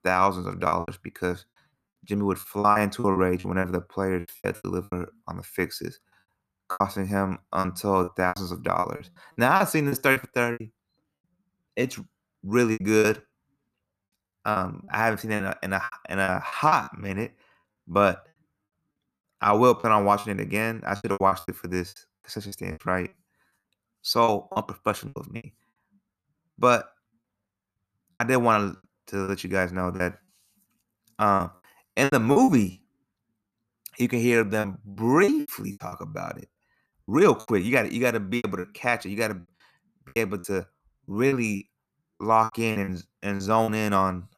thousands of dollars because Jimmy would fly into a rage whenever the players failed to deliver on the fixes, costing him untold thousands of dollars. Now, I've seen this 30 for 30. It's really good. Um, I haven't seen it in a, in, a, in a hot minute, but I will plan on watching it again. I should have watched it for this concession stance, right? So unprofessional of me. But I did want to, to let you guys know that. Um, in the movie you can hear them briefly talk about it real quick you got you got to be able to catch it you got to be able to really lock in and and zone in on,